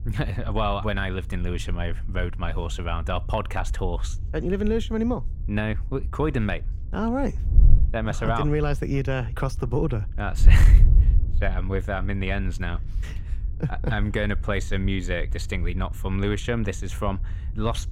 well when i lived in lewisham i rode my horse around our podcast horse don't you live in lewisham anymore no we, Croydon, mate all oh, right that mess around well, i didn't out. realize that you'd uh, crossed the border that's it so i'm with i'm in the ends now I'm going to play some music, distinctly not from Lewisham. This is from Los